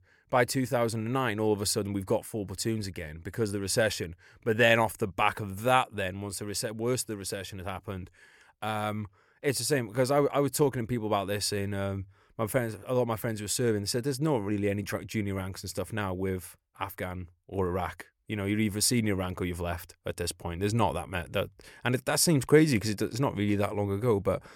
By 2009, all of a sudden, we've got four platoons again because of the recession. But then, off the back of that, then, once the rece- worst of the recession had happened, um, it's the same. Because I, I was talking to people about this in um, my friends, a lot of my friends who were serving they said there's not really any junior ranks and stuff now with Afghan or Iraq. You know, you're either senior rank or you've left at this point. There's not that met. That, and it, that seems crazy because it, it's not really that long ago. But